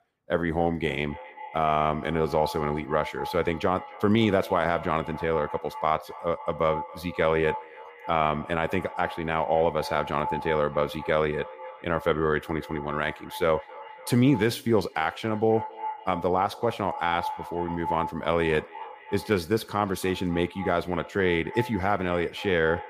every home game? Um, and it was also an elite rusher, so I think John. For me, that's why I have Jonathan Taylor a couple spots uh, above Zeke Elliott. Um, and I think actually now all of us have Jonathan Taylor above Zeke Elliott in our February twenty twenty one ranking. So to me, this feels actionable. Um, The last question I'll ask before we move on from Elliot is: Does this conversation make you guys want to trade if you have an Elliott share,